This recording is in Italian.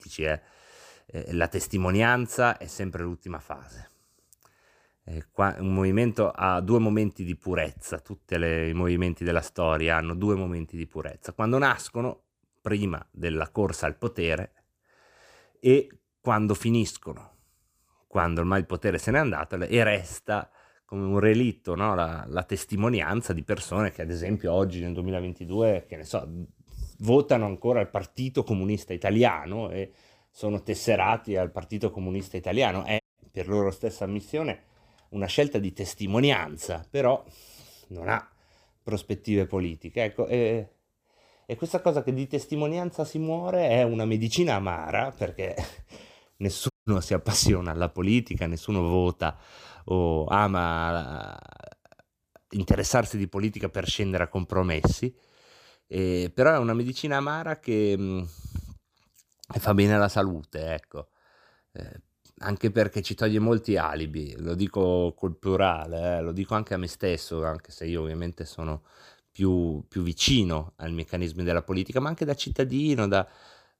Eh. La testimonianza è sempre l'ultima fase. Un movimento ha due momenti di purezza, tutti i movimenti della storia hanno due momenti di purezza. Quando nascono, prima della corsa al potere, e quando finiscono, quando ormai il potere se n'è andato, e resta come un relitto no? la, la testimonianza di persone che ad esempio oggi, nel 2022, che ne so, votano ancora il Partito Comunista Italiano. e sono tesserati al Partito Comunista Italiano, è per loro stessa missione una scelta di testimonianza, però non ha prospettive politiche. Ecco, e, e questa cosa che di testimonianza si muore è una medicina amara, perché nessuno si appassiona alla politica, nessuno vota o ama interessarsi di politica per scendere a compromessi, eh, però è una medicina amara che... Mh, e fa bene alla salute, ecco, eh, anche perché ci toglie molti alibi, lo dico col plurale, eh, lo dico anche a me stesso, anche se io ovviamente sono più, più vicino ai meccanismi della politica, ma anche da cittadino, da,